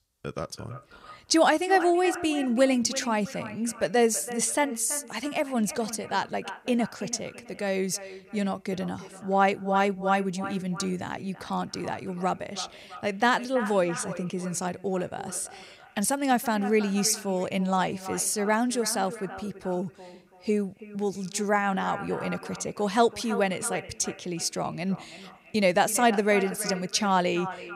at that time? Do you know I think I've always been willing to try things, but there's the sense I think everyone's got it—that like inner critic that goes, "You're not good enough. Why? Why? Why would you even do that? You can't do that. You're rubbish." Like that little voice I think is inside all of us, and something I found really useful in life is surround yourself with people. Who will drown out your inner critic, or help you when it's like particularly strong? And you know that side of the road incident with Charlie,